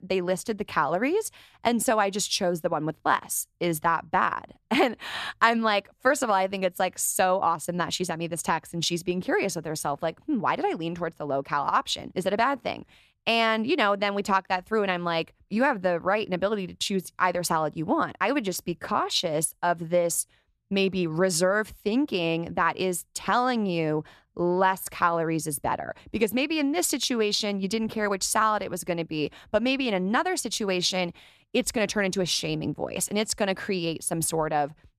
they listed the calories. And so I just chose the one with less. Is that bad? And I'm like, first of all, I think it's like so awesome that she sent me this text, and she's being curious with herself, like, hmm, why did I lean towards the low-cal option? Is it a bad thing? And, you know, then we talked that through. And I'm like, you have the right and ability to choose either salad you want. I would just be cautious of this, Maybe reserve thinking that is telling you less calories is better. Because maybe in this situation, you didn't care which salad it was going to be. But maybe in another situation, it's going to turn into a shaming voice and it's going to create some sort of